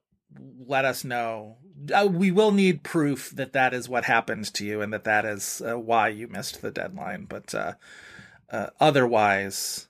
let us know uh, we will need proof that that is what happened to you and that that is uh, why you missed the deadline. But uh, uh, otherwise,